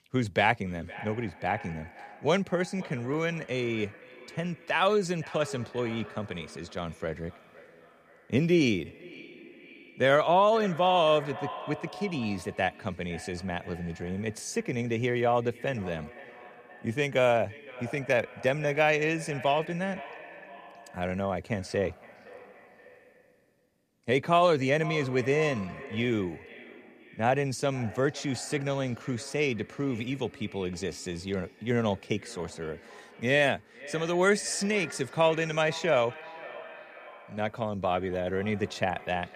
Who's backing them? Nobody's backing them. One person can ruin a 10,000 plus employee company, says John Frederick. Indeed. They're all involved at the, with the kiddies at that company," says Matt, living the dream. It's sickening to hear y'all defend them. You think, uh, you think that Demna guy is involved in that? I don't know. I can't say. Hey, caller, the enemy is within you, not in some virtue-signaling crusade to prove evil people exist. As you're, you're an urinal cake sorcerer, yeah, some of the worst snakes have called into my show. I'm not calling Bobby that or any of the chat that.